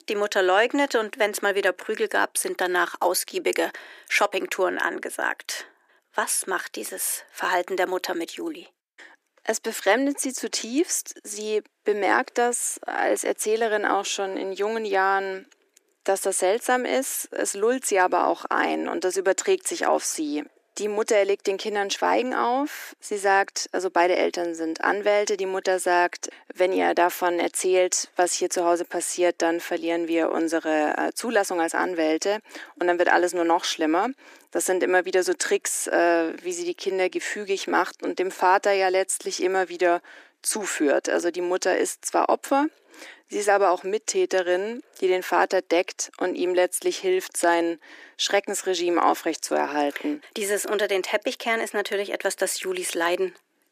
die Mutter leugnet, und wenn es mal wieder Prügel gab, sind danach ausgiebige Shoppingtouren angesagt. Was macht dieses Verhalten der Mutter mit Juli? Es befremdet sie zutiefst. Sie bemerkt das als Erzählerin auch schon in jungen Jahren, dass das seltsam ist. Es lullt sie aber auch ein, und das überträgt sich auf sie. Die Mutter legt den Kindern Schweigen auf. Sie sagt, also beide Eltern sind Anwälte. Die Mutter sagt, wenn ihr davon erzählt, was hier zu Hause passiert, dann verlieren wir unsere Zulassung als Anwälte und dann wird alles nur noch schlimmer. Das sind immer wieder so Tricks, wie sie die Kinder gefügig macht und dem Vater ja letztlich immer wieder zuführt. Also die Mutter ist zwar Opfer. Sie ist aber auch Mittäterin, die den Vater deckt und ihm letztlich hilft, sein Schreckensregime aufrechtzuerhalten. Dieses Unter- den Teppichkern ist natürlich etwas, das Julis Leiden